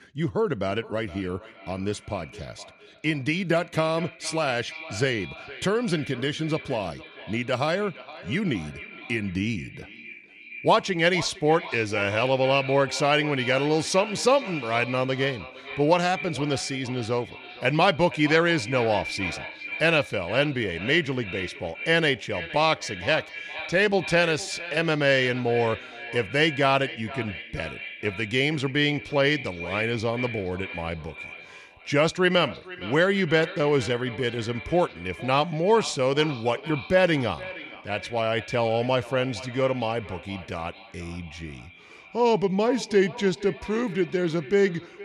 you heard about it right here on this podcast. Indeed.com/slash ZABE. Terms and conditions apply. Need to hire? You need Indeed. Watching any sport is a hell of a lot more exciting when you got a little something something riding on the game. But what happens when the season is over? At my bookie, there is no off season. NFL, NBA, Major League Baseball, NHL, boxing, heck, table tennis, MMA and more. If they got it, you can bet it. If the games are being played, the line is on the board at my bookie. Just remember, where you bet though is every bit as important, if not more so than what you're betting on. That's why I tell all my friends to go to mybookie.ag. Oh, but my state just approved it. There's a big